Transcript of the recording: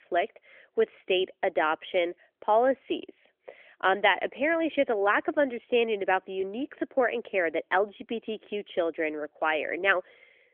with state adoption policies. Um, that apparently she has a lack of understanding about the unique support and care that LGBTQ children require. Now,